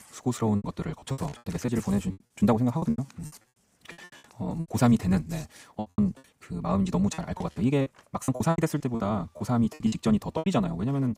수고스러운 것들을 거쳐서 저한테 메시지를 보내 준다고 생각하거든요. 음. 어뭐 고삼이 되는 네. 어떤 그 마음인지 너무 잘알것 같아요. 이게 막상 고삼이 됐을 때보다 고삼이 되기 직전이 더 떨리잖아요. 왜냐면은